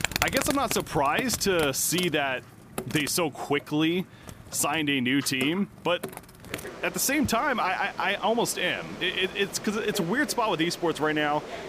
guess—I'm not surprised to see that they so quickly signed a new team. But at the same time, I—I I, I almost am. It, it, it's because it's a weird spot with esports right now.